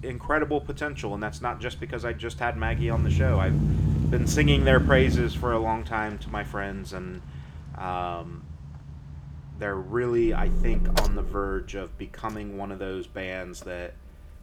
incredible potential, and that's not just because I just had Maggie on the show. I've been singing their praises for a long time to my friends, and um, they're really, I think, on the verge of becoming one of those bands that